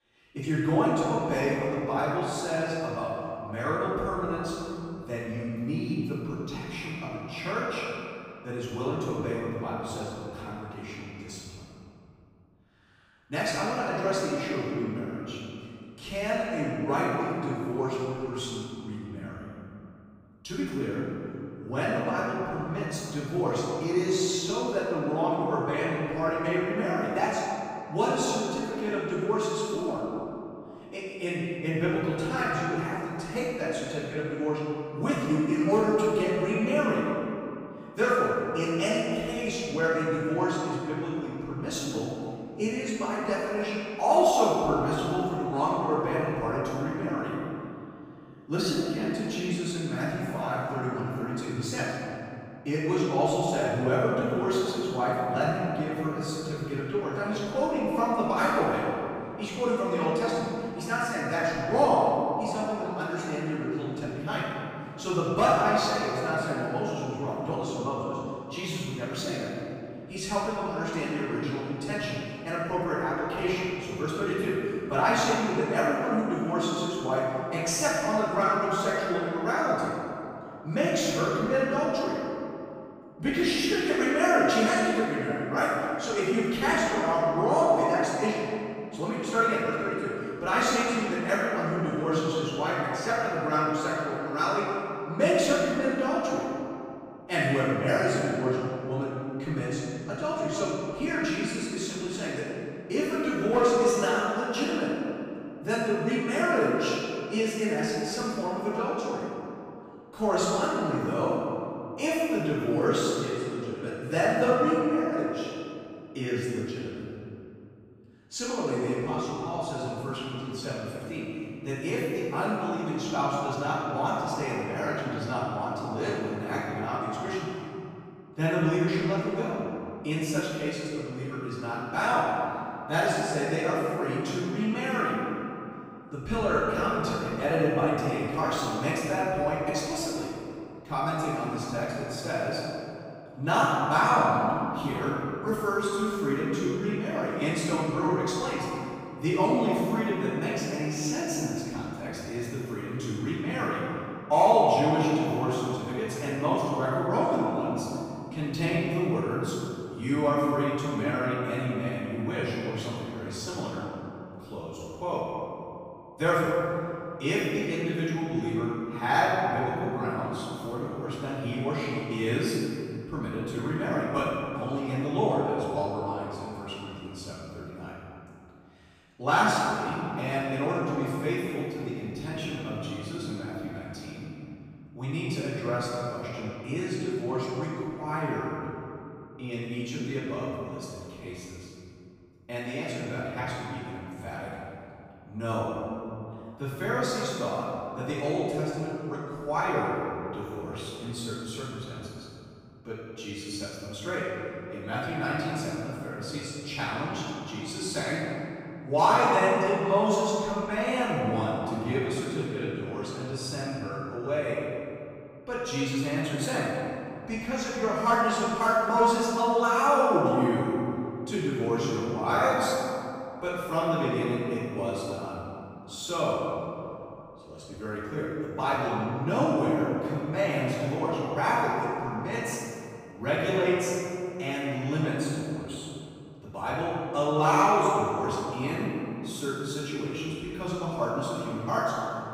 If you're going to obey what the Bible says about marital permanence, then you need the protection of a church. That is willing to obey what the Bible says about congregational discipline. Next, I want to address the issue of remarriage. Can a rightly divorced person remarry? To be clear, when the Bible permits divorce, it is so that the wronged or abandoned party may remarry. That's what a certificate of divorce is for. In, in biblical times, you would have to take that certificate of divorce with you in order to get remarried. Therefore, in any case where a divorce is biblically permissible, it is by definition also permissible for the wronged or abandoned party to remarry. Listen again to Jesus in Matthew 5, 31 to 32. He says, It was also said, whoever divorces his wife, let him give her a certificate of divorce. Now, he's quoting from the Bible there. He's quoting from the Old Testament. He's not saying that's wrong. He's helping them understand the original intent behind it. So, the but I say is not saying, well, Moses was wrong. Don't listen to Moses. Jesus would never say that. He's helping them understand the original intention and appropriate application. So, verse 32 But I say to you that everyone who divorces his wife, except on the ground of sexual immorality, makes her commit adultery because she's going to get remarried. She has to get remarried, right? So, if you've cast her off wrongly, that's the issue. So let me start again, verse 32. But I say to you that everyone who divorces his wife, except on the ground of sexual immorality, makes her commit adultery. And whoever marries a divorced woman commits adultery. So here Jesus is simply saying that if a divorce is not legitimate, then the remarriage is, in essence, some form of adultery. Correspondingly, though, if the divorce is legitimate, then the remarriage is legitimate. Similarly the apostle Paul says in 1 Corinthians 7:15 that if the unbelieving spouse does not want to stay in the marriage and does not want to live with an active and obvious Christian then the believer should let them go. In such cases the believer is not bound. That is to say they are free to remarry. The Pillar Commentary edited by D.A. Carson makes that point explicitly. Commenting on this text it says, not bound here Refers to freedom to remarry. In Stone Brewer explains, the only freedom that makes any sense in this context is the freedom to remarry. All Jewish divorce certificates and most Greco-Roman ones contained the words, You are free to marry any man you wish, or something very similar, closed quote. Therefore, if the individual believer had biblical grounds for divorce, then he or she is permitted to remarry. But only in the lord as paul reminds in 1 corinthians 7:39 lastly and in order to be faithful to the intention of jesus in matthew 19 we need to address the question is divorce required in each of the above listed cases and the answer to that has to be an emphatic no the pharisees thought that the old testament required divorce in certain circumstances but Jesus sets them straight. In Matthew 19:7 the Pharisees challenged Jesus saying, "Why then did Moses command one to give a certificate of divorce and to send her away?" But Jesus answered saying, "Because of your hardness of heart Moses allowed you to divorce your wives, but from the beginning it was not." So so let's be very clear. The Bible nowhere commands divorce. Rather, it permits, regulates, and limits divorce. The Bible allows divorce in certain situations because of the hardness of human hearts.